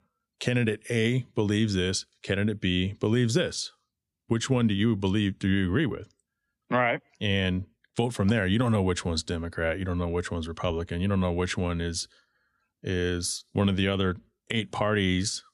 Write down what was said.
Candidate A believes this, candidate B believes this. Which one do you believe do you agree with? All right. And vote from there. You don't know which one's Democrat. You don't know which one's Republican. You don't know which one is is one of the other eight parties